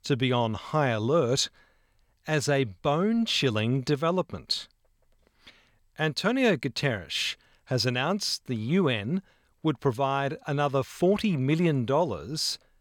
to be on high alert as a bone-chilling development. antonio guterres has announced the un would provide another $40 million